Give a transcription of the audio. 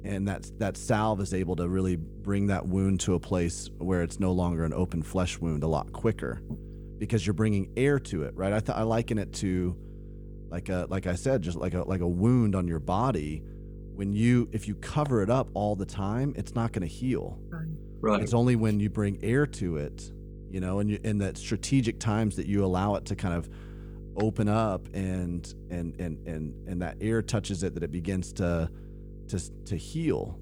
And that's, that salve is able to really bring that wound to a place where it's no longer an open flesh wound a lot quicker because you're bringing air to it. Right. I th- I liken it to, like a, like I said, just like a, like a wound on your body. When you, if you cover it up all the time, it's not going to heal. Right, It's right. only when you bring air to it, you know, and you, in that strategic times that you allow it to kind of open up and, and, and, and, and that air touches it, that it begins to, to, to heal.